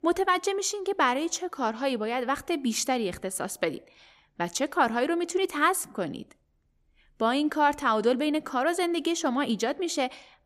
متوجه میشین که برای چه کارهایی باید وقت بیشتری اختصاص بدید و چه کارهایی رو میتونید حذف کنید. با این کار تعادل بین کار و زندگی شما ایجاد میشه